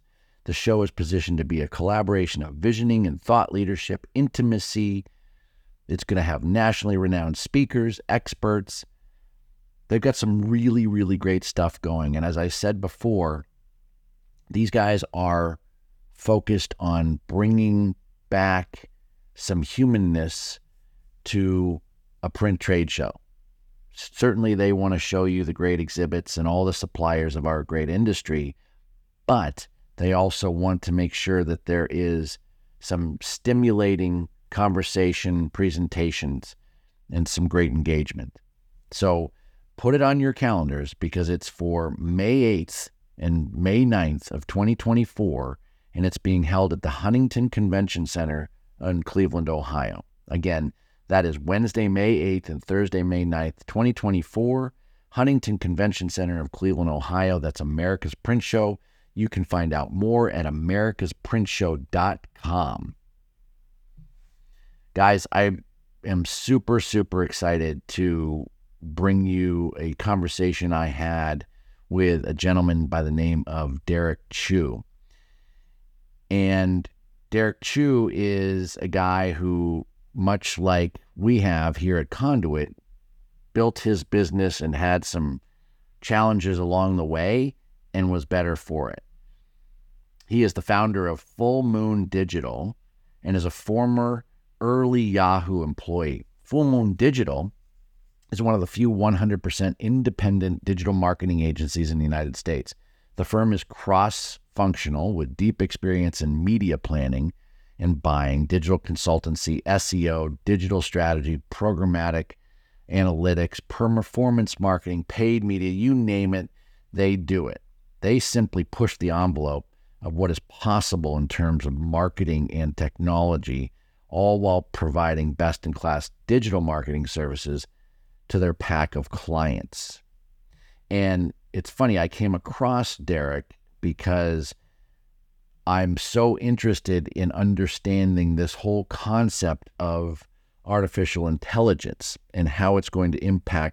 The show is positioned to be a collaboration of visioning and thought leadership, intimacy. It's going to have nationally renowned speakers, experts. They've got some really, really great stuff going. And as I said before, these guys are focused on bringing back some humanness. To a print trade show. Certainly, they want to show you the great exhibits and all the suppliers of our great industry, but they also want to make sure that there is some stimulating conversation, presentations, and some great engagement. So put it on your calendars because it's for May 8th and May 9th of 2024, and it's being held at the Huntington Convention Center in Cleveland, Ohio. Again, that is Wednesday, May 8th and Thursday, May 9th, 2024, Huntington Convention Center of Cleveland, Ohio. That's America's Print Show. You can find out more at AmericasPrintShow.com. Guys, I am super, super excited to bring you a conversation I had with a gentleman by the name of Derek Chu. And Derek Chu is a guy who much like we have here at conduit built his business and had some challenges along the way and was better for it he is the founder of full moon digital and is a former early yahoo employee full moon digital is one of the few 100% independent digital marketing agencies in the united states the firm is cross functional with deep experience in media planning and buying digital consultancy, SEO, digital strategy, programmatic analytics, performance marketing, paid media you name it, they do it. They simply push the envelope of what is possible in terms of marketing and technology, all while providing best in class digital marketing services to their pack of clients. And it's funny, I came across Derek because. I'm so interested in understanding this whole concept of artificial intelligence and how it's going to